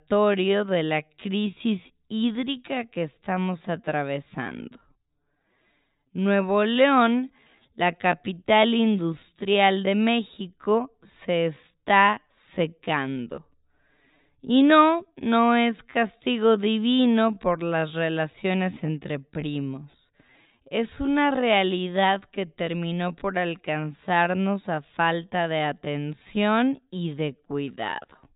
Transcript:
de la crisis hídrica que estamos atravesando. Nuevo León, la capital industrial de México, se está secando. Y no, no es castigo divino por las relaciones entre primos, es una realidad que terminó por alcanzarnos a falta de atención y de cuidado.